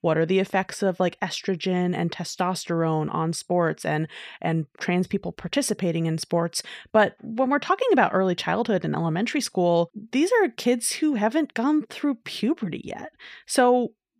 what are the effects of like estrogen and testosterone on sports and and trans people participating in sports but when we're talking about early childhood and elementary school these are kids who haven't gone through puberty yet so